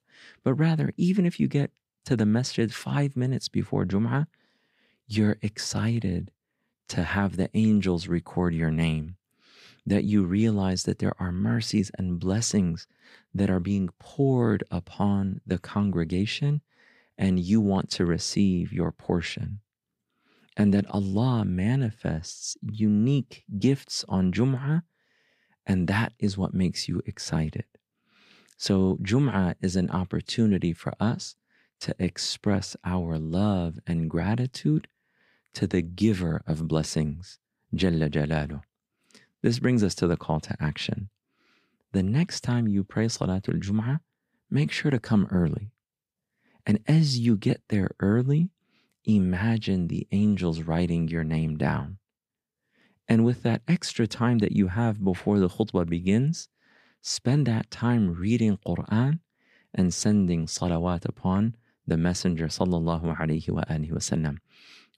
But rather, even if you get to the masjid five minutes before Jum'ah, you're excited to have the angels record your name, that you realize that there are mercies and blessings that are being poured upon the congregation, and you want to receive your portion. And that Allah manifests unique gifts on Jum'ah, and that is what makes you excited. So, Jum'ah is an opportunity for us to express our love and gratitude to the giver of blessings, Jalla جل Jalalu. This brings us to the call to action. The next time you pray Salatul Jum'ah, make sure to come early. And as you get there early, imagine the angels writing your name down. And with that extra time that you have before the khutbah begins, Spend that time reading Quran and sending salawat upon the Messenger sallallahu alaihi wasallam.